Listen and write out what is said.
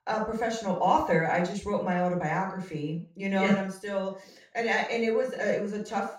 a professional author. I just wrote my autobiography, you know, yeah. and I'm still, and I, and it was uh, it was a tough